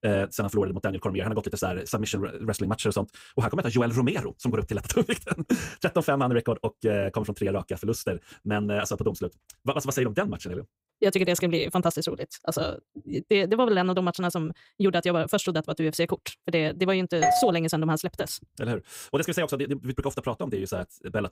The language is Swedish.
eh, sen han förlorade mot Daniel Cormier. Han har gått lite så här submission wrestling-matcher och sånt. Och här kommer jag ha Joel Romero som går upp till lättatungvikten 13-5, han i rekord och eh, kommer från tre raka förluster. Men eh, alltså på domslut. Va, alltså, vad säger du de om den matchen, eller? Jag tycker det ska bli fantastiskt roligt. Alltså, det, det var väl en av de matcherna som gjorde att jag var, först trodde att det var ett UFC-kort. För det, det var ju inte så länge sedan de här släpptes. Eller hur? Och Det ska vi säga också, det, det vi brukar ofta prata om, det är ju så här att